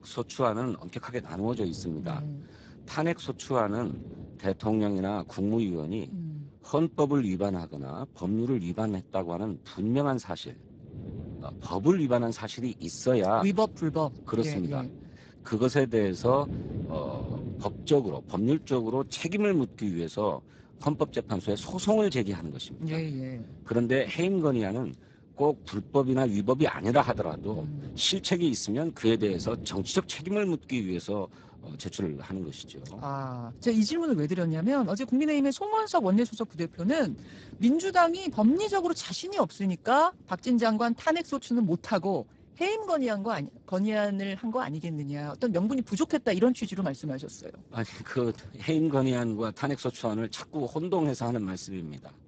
엄격하게 나누어져 있습니다. 네. 탄핵소추안은 대통령이나 국무위원이 헌법을 위반하거나 법률을 위반했다고 하는 분명한 사실, 어, 법을 위반한 사실이 있어야 위법 불법 그렇습니다. 예, 예. 그것에 대해서 어 법적으로 법률적으로 책임을 묻기 위해서 헌법재판소에 소송을 제기하는 것입니다. 예, 예. 그런데 해임 건의안은 꼭 불법이나 위법이 아니라 하더라도 음. 실책이 있으면 그에 대해서 정치적 책임을 묻기 위해서 어, 제출을 하는 것이죠. 아, 제가 이 질문을 왜 드렸냐면 어제 국민의힘의 송원석 원내소석 부대표는 민주당이 법리적으로 자신이 없으니까 박진 장관 탄핵소추는 못하고 해임건의안과 건의안을 아니, 한거 아니겠느냐 어떤 명분이 부족했다 이런 취지로 말씀하셨어요 아니 그 해임건의안과 탄핵소추안을 자꾸 혼동해서 하는 말씀입니다